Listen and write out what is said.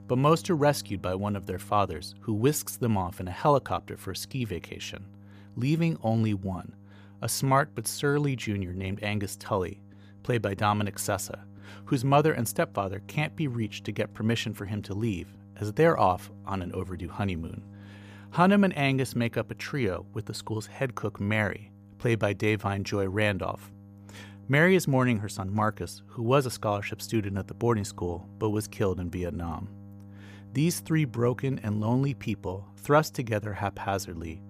but most are rescued by one of their fathers, who whisks them off in a helicopter for a ski vacation, leaving only one, a smart but surly junior named Angus Tully, played by Dominic Sessa, whose mother and stepfather can't be reached to get permission for him to leave, as they're off on an overdue honeymoon. Hunnam and Angus make up a trio with the school's head cook, Mary. Played by Davey Joy Randolph, Mary is mourning her son Marcus, who was a scholarship student at the boarding school but was killed in Vietnam. These three broken and lonely people, thrust together haphazardly,